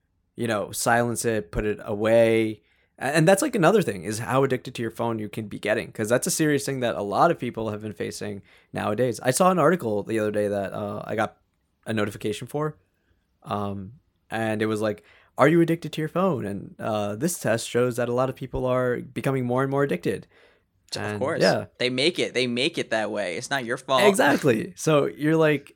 you know, silence it, put it away. And that's like another thing is how addicted to your phone you can be getting because that's a serious thing that a lot of people have been facing nowadays. I saw an article the other day that uh, I got a notification for, um and it was like, are you addicted to your phone? And uh, this test shows that a lot of people are becoming more and more addicted. And, of course, yeah, they make it. They make it that way. It's not your fault. Exactly. So you're like,